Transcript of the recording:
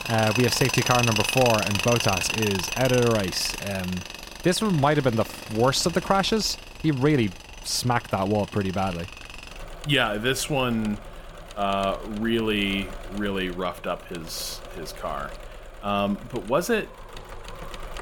Uh we have safety car number four, and Votas is out of the race. Um this one might have been the worst of the crashes. He really smacked that wall pretty badly. Yeah, this one uh really, really roughed up his his car. Um but was it